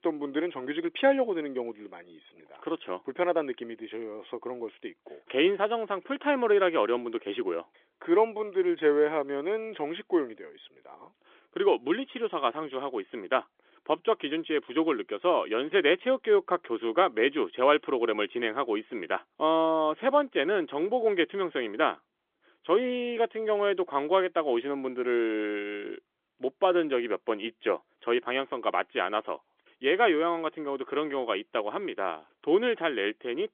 분들은 정규직을 피하려고 되는 경우들도 많이 있습니다. 그렇죠. 불편하다는 느낌이 드셔서 그런 걸 수도 있고 개인 사정상 풀타임으로 일하기 어려운 분도 계시고요. 그런 분들을 제외하면은 정식 고용이 되어 있습니다. 그리고 물리치료사가 상주하고 있습니다. 법적 기준치의 부족을 느껴서 연세대 체육교육학 교수가 매주 재활 프로그램을 진행하고 있습니다. 어, 세 번째는 정보 공개 투명성입니다. 저희 같은 경우에도 광고하겠다고 오시는 분들을 못 받은 적이 몇번 있죠. 저희 방향성과 맞지 않아서. 예가 요양원 같은 경우도 그런 경우가 있다고 합니다. 돈을 잘낼 테니